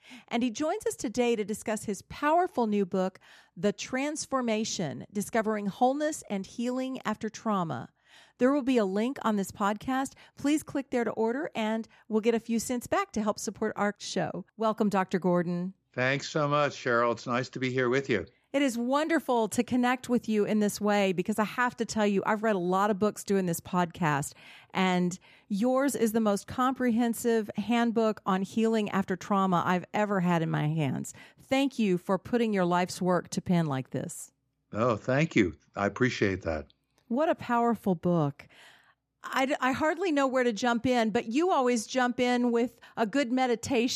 And he joins us today to discuss his powerful new book, The Transformation Discovering Wholeness and Healing After Trauma. There will be a link on this podcast. Please click there to order, and we'll get a few cents back to help support our show. Welcome, Dr. Gordon. Thanks so much, Cheryl. It's nice to be here with you. It is wonderful to connect with you in this way because I have to tell you, I've read a lot of books doing this podcast, and yours is the most comprehensive handbook on healing after trauma I've ever had in my hands. Thank you for putting your life's work to pen like this. Oh, thank you. I appreciate that. What a powerful book. I, I hardly know where to jump in, but you always jump in with a good